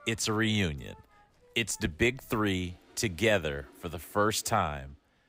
It's a reunion. It's the big 3 together for the first time.